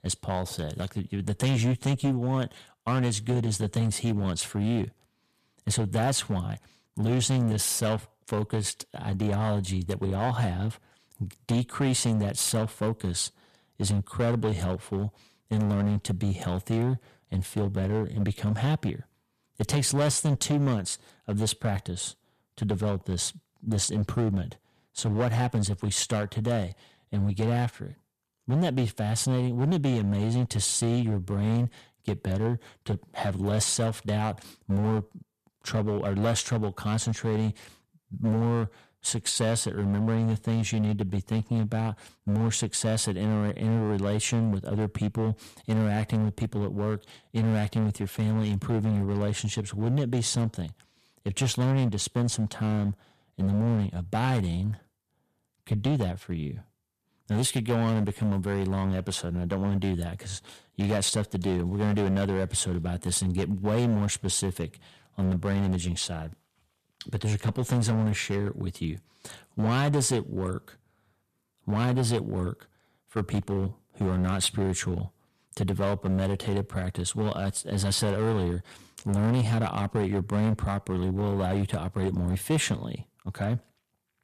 as Paul said. Like the, the things you think you want aren't as good as the things he wants for you. And so that's why losing this self focused ideology that we all have decreasing that self-focus is incredibly helpful in learning to be healthier and feel better and become happier. It takes less than 2 months of this practice to develop this this improvement. So what happens if we start today and we get after it? Wouldn't that be fascinating? Wouldn't it be amazing to see your brain get better to have less self-doubt, more trouble or less trouble concentrating, more Success at remembering the things you need to be thinking about, more success at inter- interrelation with other people, interacting with people at work, interacting with your family, improving your relationships. Wouldn't it be something if just learning to spend some time in the morning abiding could do that for you? Now, this could go on and become a very long episode, and I don't want to do that because you got stuff to do. We're going to do another episode about this and get way more specific on the brain imaging side. But there's a couple things I want to share with you. Why does it work? Why does it work for people who are not spiritual to develop a meditative practice? Well, as, as I said earlier, learning how to operate your brain properly will allow you to operate it more efficiently. Okay.